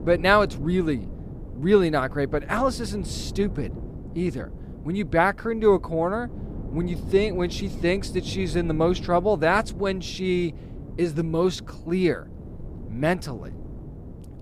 but now it's really, really not great. but Alice isn't stupid either. When you back her into a corner, when you think when she thinks that she's in the most trouble, that's when she is the most clear mentally.